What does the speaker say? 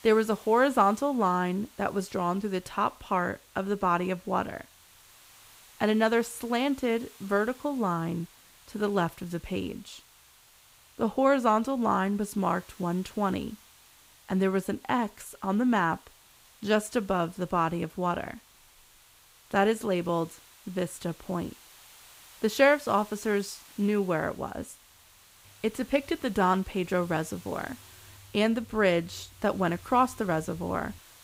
There was a horizontal line that was drawn through the top part of the body of water, and another slanted vertical line to the left of the page. The horizontal line was marked 120, and there was an X on the map just above the body of water. That is labeled Vista Point. The sheriff's officers knew where it was. It depicted the Don Pedro Reservoir and the bridge that went across the reservoir.